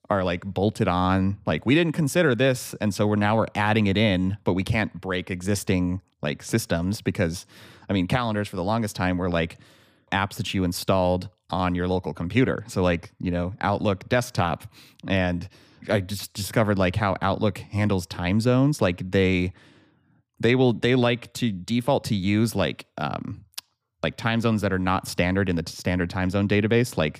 are like bolted on. Like, we didn't consider this. And so we're now we're adding it in, but we can't break existing like systems because I mean, calendars for the longest time were like apps that you installed on your local computer. So, like, you know, Outlook desktop. And I just discovered like how Outlook handles time zones. Like, they, they will they like to default to use like um like time zones that are not standard in the standard time zone database like